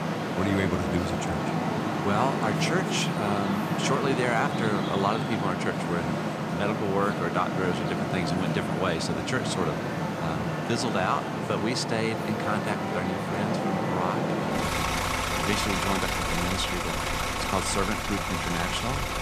What are you able to do as a church? Well, our church. Um, shortly thereafter, a lot of the people in our church were in medical work or doctors or different things and went different ways. So the church sort of. Um, fizzled out but we stayed in contact with our new friends from iraq and uh, eventually joined up with a ministry that is called servant group international